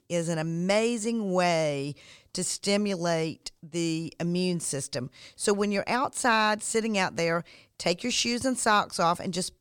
is an amazing way to stimulate the immune system. So when you're outside sitting out there, take your shoes and socks off and just